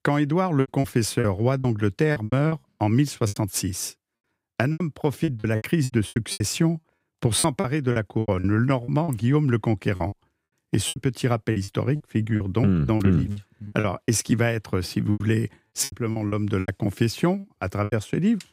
Quand Édouard le Confesseur, roi d'Angleterre, meurt en 1066, un homme profite de la crise de succession. Pour s'emparer de la couronne, le Normand Guillaume le Conquérant. Et ce petit rappel historique figure donc mmh, dans le mmh. livre. Alors, est-ce qu'il va être, si vous voulez, simplement l'homme de la confession à travers ce livre